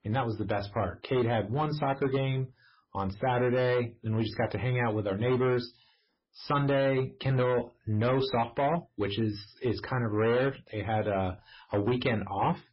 mean that was the best part. Kate had one soccer game. On Saturday, then we just got to hang out with our neighbors. Sunday, Kindle, no softball, which is is kind of rare. They had a a weekend off,